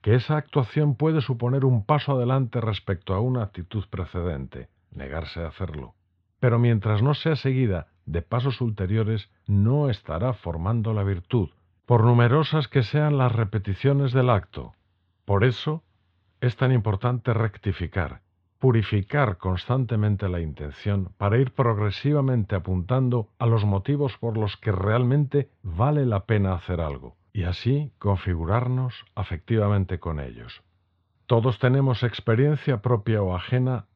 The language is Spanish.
que esa actuación puede suponer un paso adelante respecto a una actitud precedente, negarse a hacerlo. Pero mientras no sea seguida de pasos ulteriores, no estará formando la virtud, por numerosas que sean las repeticiones del acto. Por eso, es tan importante rectificar purificar constantemente la intención para ir progresivamente apuntando a los motivos por los que realmente vale la pena hacer algo, y así configurarnos afectivamente con ellos. Todos tenemos experiencia propia o ajena